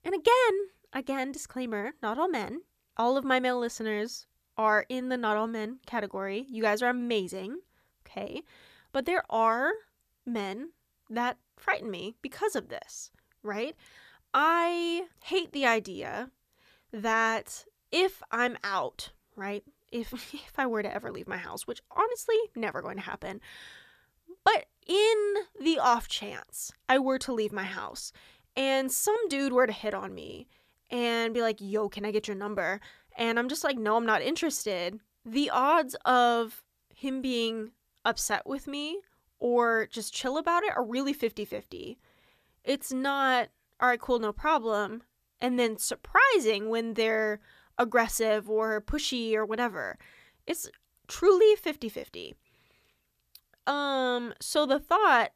and again again disclaimer not all men all of my male listeners are in the not all men category you guys are amazing okay but there are men that frighten me because of this right i hate the idea that if i'm out right if if i were to ever leave my house which honestly never going to happen but in the off chance i were to leave my house and some dude were to hit on me and be like yo can i get your number and i'm just like no i'm not interested the odds of him being upset with me or just chill about it are really 50-50 it's not all right cool, no problem. and then surprising when they're aggressive or pushy or whatever. It's truly 50 Um, so the thought